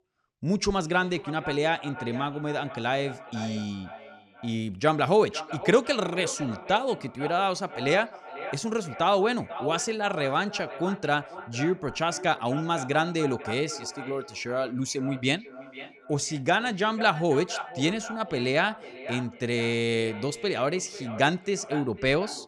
mucho más grande que una pelea entre Magomed, Ankalaev y. Y Jan Blachowicz. Y creo que el resultado que te hubiera dado esa pelea es un resultado bueno. O hace la revancha contra Jiri Prochaska, aún más grande de lo que es, y es que Gloria Teixeira luce muy bien. O si gana Jan Blachowicz, tienes una pelea entre dos peleadores gigantes europeos,